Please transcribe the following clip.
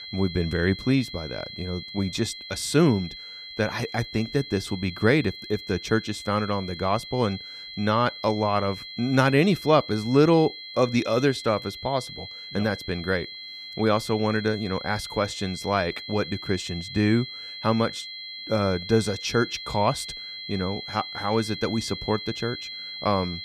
And we've been very pleased by that. You know, we just assumed that I, I think that this will be great if if the church is founded on the gospel and not a lot of not any fluff, as little of the other stuff as possible. Yeah. And that's been great. We also wanted to you know ask questions like, what do Christians do? How much uh, does a church cost? You know how, how is it that we support the church? Um,